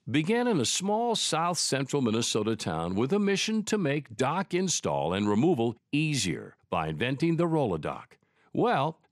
began in a small south-central minnesota town with a mission to make dock install and removal easier by inventing the Dock. well